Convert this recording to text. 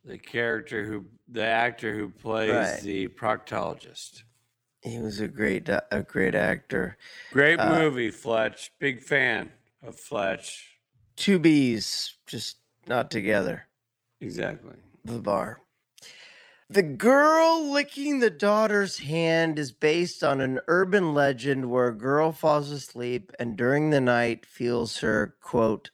the character who the actor who plays right. the Proctologist. He was a great, a great actor. Great movie, uh, Fletch. Big fan of Fletch. Two bees, just not together. Exactly. The bar. The girl licking the daughter's hand is based on an urban legend where a girl falls asleep and during the night feels her quote